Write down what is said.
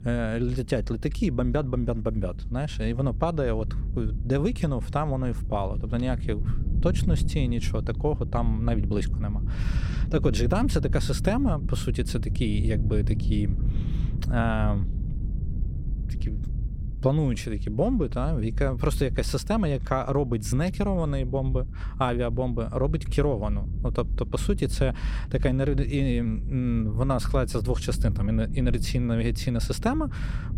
летять літаки, бомбят, бомбят, бомбят. знаєш, І воно падає, от, де викинув, там воно і впало. Тобто ніяких. Точності, нічого такого, там навіть близько нема. Так от, там це така система. По суті, це такі, якби такі. Е, такий... Плануючи такі бомби, та, просто якась система, яка робить з некерованої бомби, авіабомби, робить керовану. Ну, тобто, по суті, вона складається з двох частин: енергійна навігаційна система,